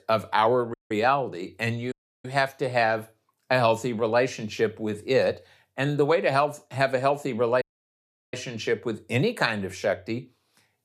of our reality, and you have to have a healthy relationship with it. and the way to help have a healthy relationship with any kind of shakti